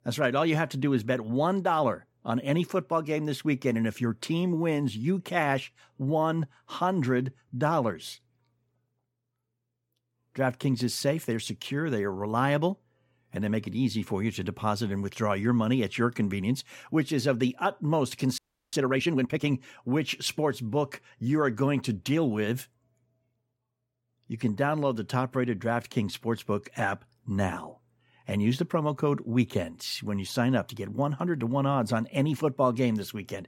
right. All you have to do is bet one dollar. On any football game this weekend, and if your team wins, you cash one hundred dollars. DraftKings is safe, they're secure, they are reliable, and they make it easy for you to deposit and withdraw your money at your convenience, which is of the utmost consideration when picking which sports book you are going to deal with. You can download the top rated DraftKings sportsbook app now. And use the promo code weekend when you sign up to get one hundred to one odds on any football game this weekend.